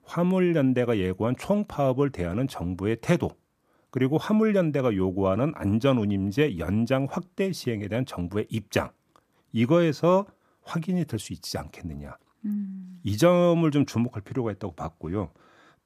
화물연대가 예고한 총파업을 대하는 정부의 태도 그리고 화물연대가 요구하는 안전운임제 연장 확대 시행에 대한 정부의 입장 이거에서 확인이 될수 있지 않겠느냐 음. 이 점을 좀 주목할 필요가 있다고 봤고요